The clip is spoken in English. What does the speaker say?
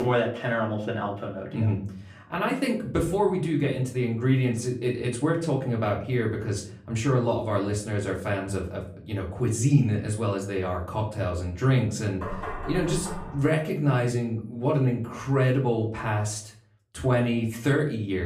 more of that tenor, almost an alto note. Yeah. Mm-hmm. And I think before we do get into the ingredients, it, it, it's worth talking about here because I'm sure a lot of our listeners are fans of, of, you know, cuisine as well as they are cocktails and drinks. And, you know, just recognizing what an incredible past. 20, 30